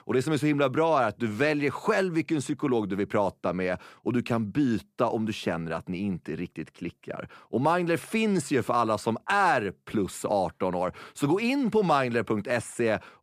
Och det som är så himla bra är att du väljer själv vilken psykolog du vill prata med och du kan byta om du känner att ni inte riktigt klickar. Och Mindler finns ju för alla som är plus 18 år. Så gå in på mindler.se